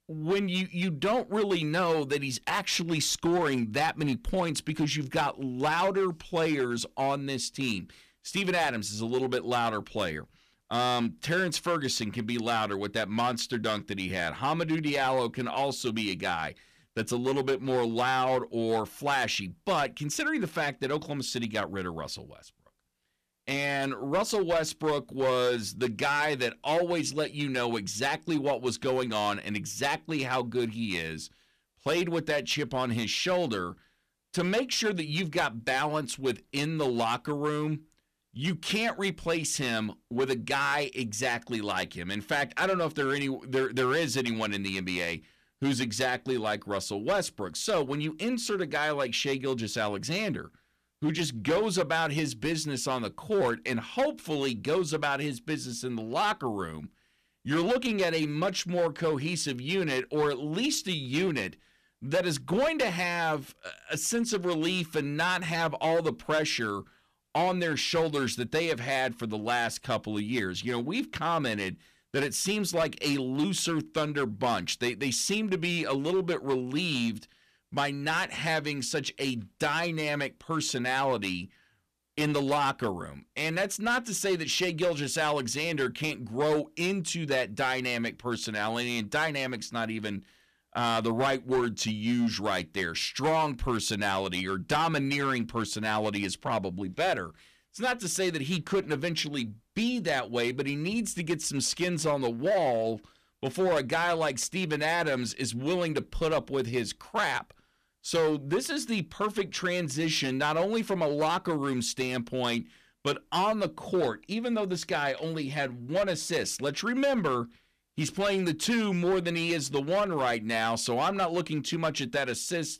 when you you don't really know that he's actually scoring that many points because you've got louder players on this team. Stephen Adams is a little bit louder player. Um, Terrence Ferguson can be louder with that monster dunk that he had. Hamadou Diallo can also be a guy that's a little bit more loud or flashy. But considering the fact that Oklahoma City got rid of Russell Westbrook, and Russell Westbrook was the guy that always let you know exactly what was going on and exactly how good he is, played with that chip on his shoulder to make sure that you've got balance within the locker room. You can't replace him with a guy exactly like him. In fact, I don't know if there, are any, there there is anyone in the NBA who's exactly like Russell Westbrook. So when you insert a guy like Shea Gilgis Alexander, who just goes about his business on the court and hopefully goes about his business in the locker room, you're looking at a much more cohesive unit or at least a unit that is going to have a sense of relief and not have all the pressure on their shoulders that they have had for the last couple of years. You know, we've commented that it seems like a looser thunder bunch. They they seem to be a little bit relieved by not having such a dynamic personality in the locker room. And that's not to say that Shea Gilgis Alexander can't grow into that dynamic personality. And dynamic's not even uh, the right word to use right there. Strong personality or domineering personality is probably better. It's not to say that he couldn't eventually be that way, but he needs to get some skins on the wall before a guy like Steven Adams is willing to put up with his crap. So this is the perfect transition, not only from a locker room standpoint, but on the court. Even though this guy only had one assist, let's remember. He's playing the two more than he is the one right now, so I'm not looking too much at that assist,